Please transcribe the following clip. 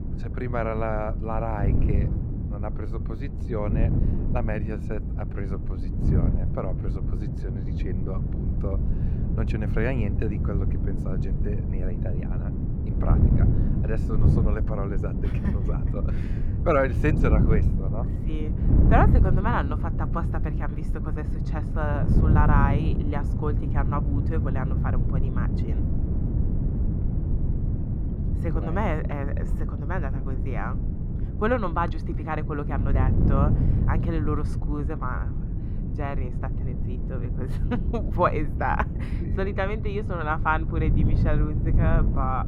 Se prima era la, la Rai che non ha preso posizione, la Mediaset ha preso posizione, però ha preso posizione dicendo appunto non ce ne frega niente di quello che pensa la gente nera italiana, in pratica. Adesso non sono le parole esatte che hanno usato, però il senso era questo, no? Sì, però secondo me l'hanno fatta apposta perché hanno visto cosa è successo sulla Rai, gli ascolti che hanno avuto e volevano fare un po' di matching. Secondo, Beh, me è, è, secondo me è andata così, eh. Quello non va a giustificare quello che hanno detto, anche le loro scuse, ma Jerry, statene zitto. Because... perché. Sì. Solitamente io sono una fan pure di Michelle Hunziker, ma,